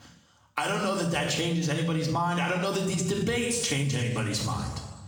I don't know that that changes anybody's mind. I don't know that these debates change anybody's mind.